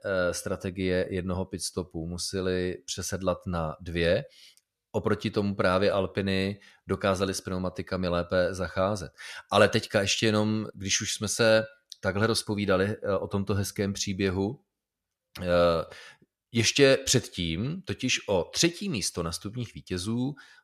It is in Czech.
strategie jednoho pitstopu museli přesedlat na dvě. Oproti tomu právě Alpiny dokázaly s pneumatikami lépe zacházet. Ale teďka ještě jenom, když už jsme se takhle rozpovídali o tomto hezkém příběhu, ještě předtím, totiž o třetí místo nastupních vítězů,